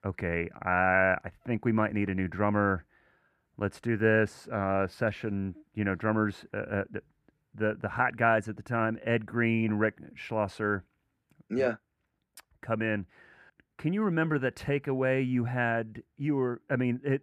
okay, I, I think we might need a new drummer. Let's do this uh, session. You know, drummers, uh, uh, the, the the hot guys at the time: Ed Green, Rick Schlosser. Yeah, come in." Can you remember the takeaway you had? You were, I mean, it,